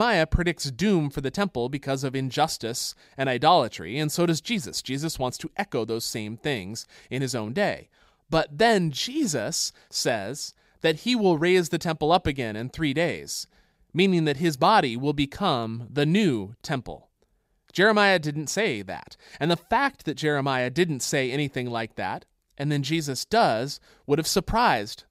predicts doom for the temple because of injustice and idolatry, and so does Jesus. Jesus wants to echo those same things in his own day. But then Jesus says that he will raise the temple up again in three days, meaning that his body will become the new temple. Jeremiah didn't say that. And the fact that Jeremiah didn't say anything like that, and then Jesus does, would have surprised